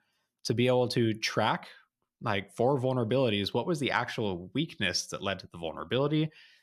to be able to track like four vulnerabilities. What was the actual weakness that led to the vulnerability?